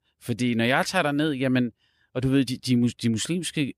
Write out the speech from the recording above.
fordi når jeg tager ned, jamen, og du ved, de, de muslimske